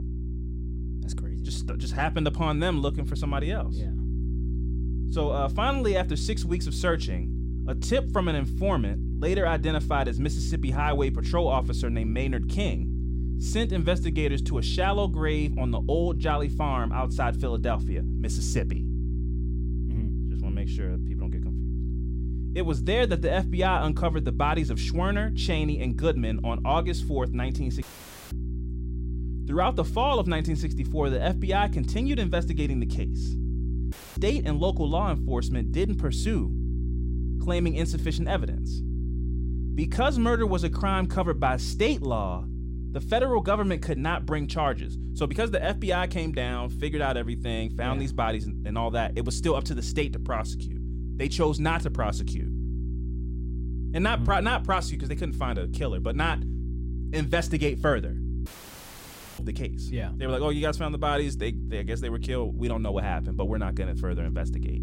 That's crazy. Just just happened upon them looking for somebody else. Yeah. So uh, finally, after six weeks of searching, a tip from an informant later identified as Mississippi Highway Patrol officer named Maynard King sent investigators to a shallow grave on the old Jolly Farm outside Philadelphia, Mississippi. Mm-hmm. Just want to make sure that people don't get confused. It was there that the FBI uncovered the bodies of Schwerner, Cheney, and Goodman on August 4th, 1964. Throughout the fall of 1964, the FBI continued investigating the case. State and local law enforcement didn't pursue claiming insufficient evidence. Because murder was a crime covered by state law, the federal government could not bring charges, so because the FBI came down, figured out everything, found yeah. these bodies and all that, it was still up to the state to prosecute. They chose not to prosecute, and not mm. pro- not prosecute because they couldn't find a killer, but not investigate further solve the case. Yeah, they were like, "Oh, you guys found the bodies. They, they I guess they were killed. We don't know what happened, but we're not going to further